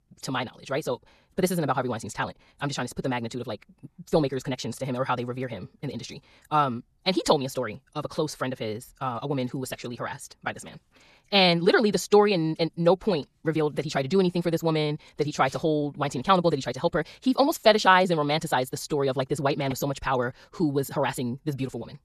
to my knowledge right so but this isn't about harvey weinstein's talent I'm just trying to put the magnitude of like filmmakers' connections to him or how they revere him in the industry. Um, and he told me a story of a close friend of his, uh, a woman who was sexually harassed by this man. And literally, the story, and, and no point. Revealed that he tried to do anything for this woman, that he tried to hold Weinstein accountable, that he tried to help her. He almost fetishized and romanticized the story of like this white man with so much power who was harassing this beautiful woman,